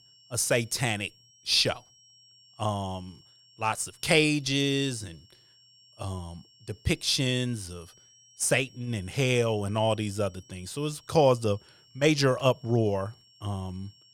a satanic show. Um, lots of cages and um depictions of Satan and hell and all these other things. So it's caused a major uproar. Um